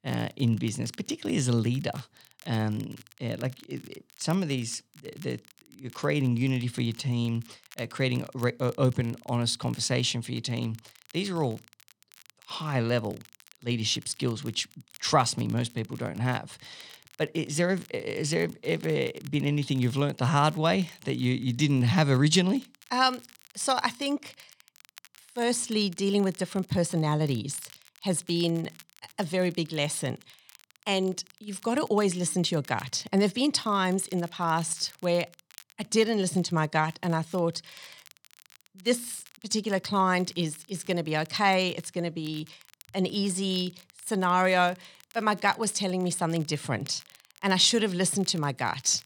Uh, in business, particularly as a leader. Um, yeah, like it, it, some of these, the, the, you're creating unity for your team, uh, creating re- open, honest conversation for your team. These are all high level leadership skills, which trust me, most people don't have. But is there, is there ever been anything you've learned the hard way that you, you didn't have originally? Um, so I think, firstly, dealing with different personalities has been a very big lesson and you've got to always listen to your gut and there've been times in the past where I didn't listen to my gut and I thought this particular client is is going to be okay it's going to be an easy scenario but my gut was telling me something different and I should have listened to my gut